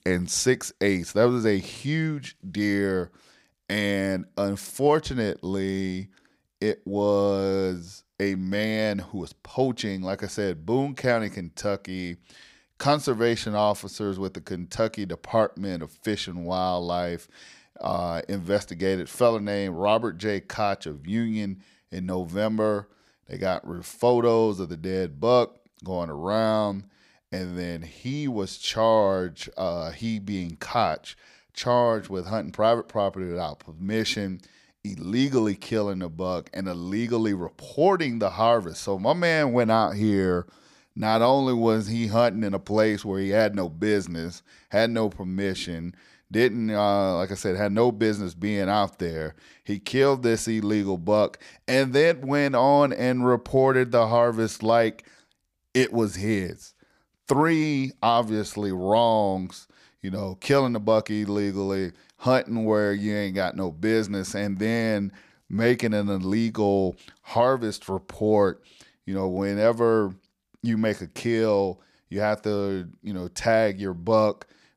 and six eighths that was a huge deer and unfortunately it was a man who was poaching like i said boone county kentucky conservation officers with the kentucky department of fish and wildlife uh, investigated fella named Robert J. Koch of Union in November. They got photos of the dead buck going around, and then he was charged. Uh, he being Koch charged with hunting private property without permission, illegally killing the buck, and illegally reporting the harvest. So my man went out here. Not only was he hunting in a place where he had no business, had no permission. Didn't uh, like I said had no business being out there. He killed this illegal buck and then went on and reported the harvest like it was his. Three obviously wrongs, you know, killing the buck illegally, hunting where you ain't got no business, and then making an illegal harvest report. You know, whenever you make a kill, you have to you know tag your buck.